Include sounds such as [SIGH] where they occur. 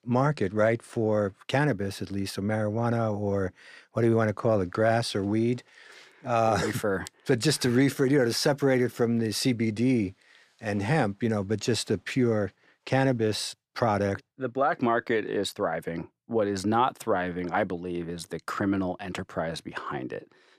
market, right, for cannabis, at least, or marijuana, or what do we want to call it, grass or weed? Uh, refer. [LAUGHS] but just to refer, you know, to separate it from the CBD and hemp you know but just a pure cannabis product the black market is thriving what is not thriving i believe is the criminal enterprise behind it